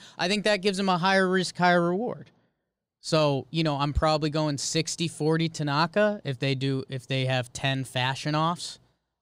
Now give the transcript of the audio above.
i think that gives him a higher risk higher reward so you know i'm probably going 60-40 tanaka if they do if they have 10 fashion offs